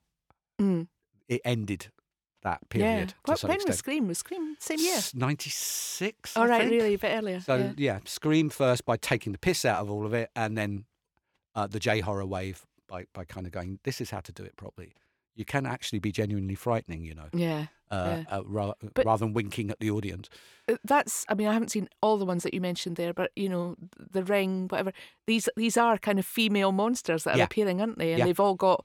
mm. it ended. That period, yeah. to well, some When we *Scream* was *Scream* same year, ninety six. All oh, right, think. really, a bit earlier. So yeah. yeah, *Scream* first by taking the piss out of all of it, and then uh, the J horror wave by, by kind of going, "This is how to do it properly. You can actually be genuinely frightening, you know." Yeah. Uh, yeah. Uh, rather rather than winking at the audience. That's. I mean, I haven't seen all the ones that you mentioned there, but you know, *The Ring*, whatever. These these are kind of female monsters that are yeah. appealing, aren't they? And yeah.